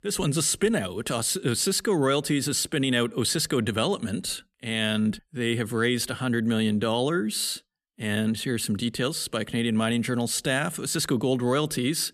this one's a spinout. Os- Osisco Royalties is spinning out Osisco Development and they have raised 100 million dollars. And here are some details by Canadian Mining Journal staff. Cisco Gold Royalties